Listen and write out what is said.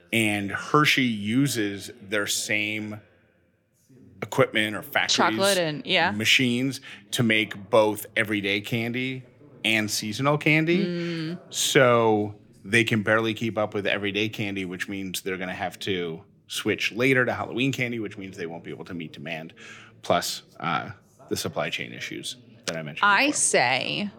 And Hershey uses their same. Equipment or factory chocolate and yeah, machines to make both everyday candy and seasonal candy. Mm. So they can barely keep up with everyday candy, which means they're gonna have to switch later to Halloween candy, which means they won't be able to meet demand plus uh, the supply chain issues that I mentioned. I before. say